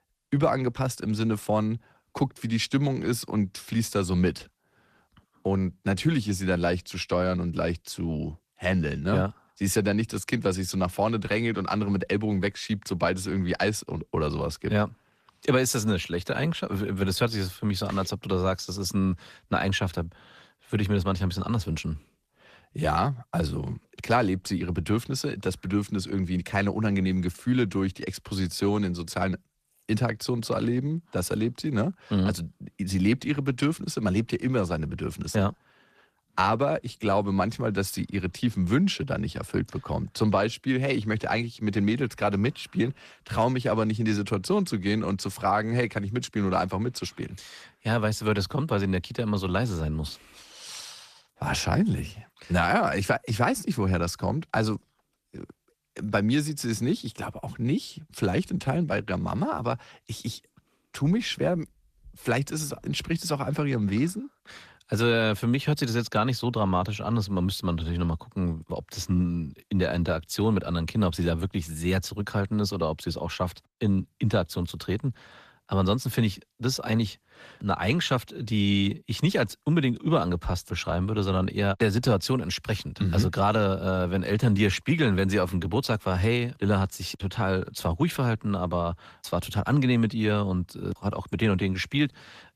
überangepasst im Sinne von, guckt, wie die Stimmung ist und fließt da so mit. Und natürlich ist sie dann leicht zu steuern und leicht zu handeln. Ne? Ja. Sie ist ja dann nicht das Kind, was sich so nach vorne drängelt und andere mit Ellbogen wegschiebt, sobald es irgendwie Eis oder sowas gibt. Ja. Aber ist das eine schlechte Eigenschaft? Wenn das hört sich für mich so anders, als ob du da sagst, das ist eine Eigenschaft, da würde ich mir das manchmal ein bisschen anders wünschen. Ja, also klar lebt sie ihre Bedürfnisse. Das Bedürfnis irgendwie keine unangenehmen Gefühle durch die Exposition in sozialen... Interaktion zu erleben, das erlebt sie. Ne? Mhm. Also, sie lebt ihre Bedürfnisse, man lebt ja immer seine Bedürfnisse. Ja. Aber ich glaube manchmal, dass sie ihre tiefen Wünsche dann nicht erfüllt bekommt. Zum Beispiel, hey, ich möchte eigentlich mit den Mädels gerade mitspielen, traue mich aber nicht in die Situation zu gehen und zu fragen, hey, kann ich mitspielen oder einfach mitzuspielen. Ja, weißt du, woher das kommt? Weil sie in der Kita immer so leise sein muss. Wahrscheinlich. Naja, ich, ich weiß nicht, woher das kommt. Also, bei mir sieht sie es nicht, ich glaube auch nicht. Vielleicht in Teilen bei ihrer Mama, aber ich, ich tue mich schwer. Vielleicht ist es, entspricht es auch einfach ihrem Wesen. Also für mich hört sie das jetzt gar nicht so dramatisch an. Das müsste man müsste natürlich nochmal gucken, ob das in der Interaktion mit anderen Kindern, ob sie da wirklich sehr zurückhaltend ist oder ob sie es auch schafft, in Interaktion zu treten. Aber ansonsten finde ich das ist eigentlich eine Eigenschaft, die ich nicht als unbedingt überangepasst beschreiben würde, sondern eher der Situation entsprechend. Mhm. Also gerade wenn Eltern dir spiegeln, wenn sie auf dem Geburtstag war, hey, Lilla hat sich total zwar ruhig verhalten, aber es war total angenehm mit ihr und hat auch mit denen und denen gespielt.